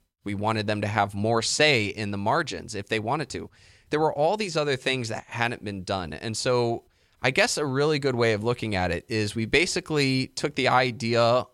we wanted them to have more say in the margins if they wanted to there were all these other things that hadn't been done and so i guess a really good way of looking at it is we basically took the idea